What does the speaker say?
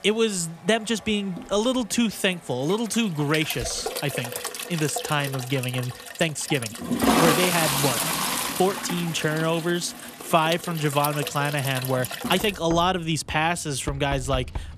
it was them just being a little too thankful a little too gracious i think in this time of giving and thanksgiving where they had what 14 turnovers five from javon mcclanahan where i think a lot of these passes from guys like